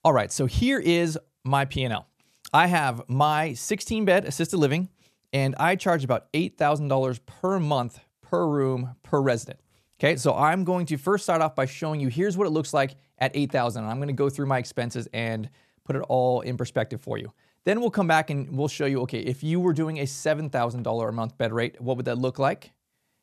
All right, so here is my PL I have my 16 bed assisted living, and I charge about $8,000 per month per room per resident. Okay, so I'm going to first start off by showing you here's what it looks like at $8,000. I'm gonna go through my expenses and put it all in perspective for you. Then we'll come back and we'll show you, okay, if you were doing a $7,000 a month bed rate, what would that look like?